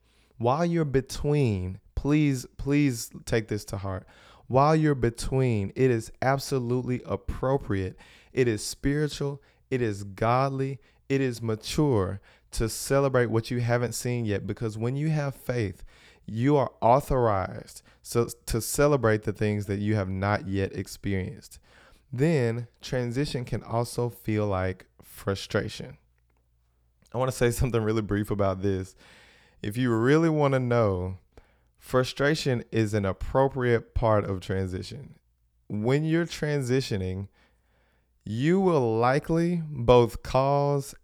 While you're between, please, please take this to heart. While you're between, it is absolutely appropriate, it is spiritual. It is godly. It is mature to celebrate what you haven't seen yet because when you have faith, you are authorized so to celebrate the things that you have not yet experienced. Then transition can also feel like frustration. I want to say something really brief about this. If you really want to know, frustration is an appropriate part of transition. When you're transitioning, you will likely both cause